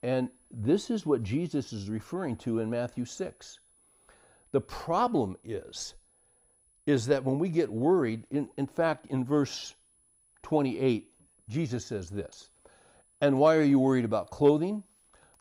And this is what Jesus is referring to in Matthew 6. The problem is, is that when we get worried, in, in fact, in verse 28, Jesus says this, And why are you worried about clothing?